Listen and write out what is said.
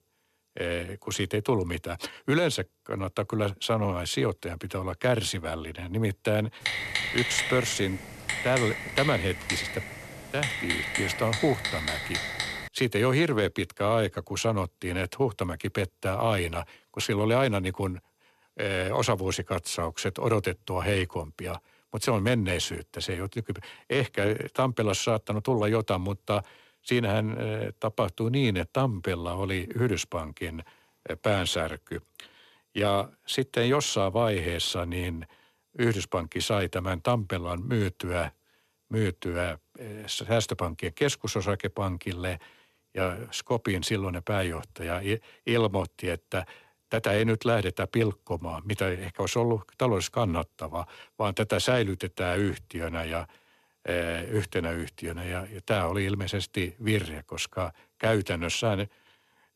kun siitä ei tullut mitään. Yleensä kannattaa kyllä sanoa, että sijoittajan pitää olla kärsivällinen. Nimittäin yksi pörssin tämänhetkisistä tähtiyhtiöistä on Huhtamäki. Siitä jo hirveä pitkä aika, kun sanottiin, että Huhtamäki pettää aina, kun sillä oli aina niin osavuosikatsaukset odotettua heikompia. Mutta se on menneisyyttä. Se ei ole. Ehkä Tampella saattanut tulla jotain, mutta siinähän tapahtuu niin, että Tampella oli Yhdyspankin päänsärky. Ja sitten jossain vaiheessa niin Yhdyspankki sai tämän Tampellaan myytyä, myytyä keskusosakepankille ja Skopin silloinen pääjohtaja ilmoitti, että tätä ei nyt lähdetä pilkkomaan, mitä ehkä olisi ollut taloudessa kannattavaa, vaan tätä säilytetään yhtiönä ja yhtenä yhtiönä ja, ja tämä oli ilmeisesti virhe, koska käytännössä e,